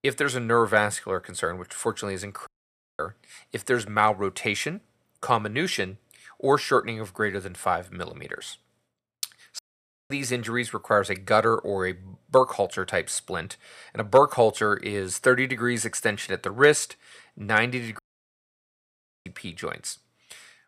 if there's a neurovascular concern which fortunately is incredibly rare if there's malrotation comminution or shortening of greater than 5 millimeters these injuries requires a gutter or a Burkhalter-type splint, and a halter is 30 degrees extension at the wrist, 90 degrees MCP joints.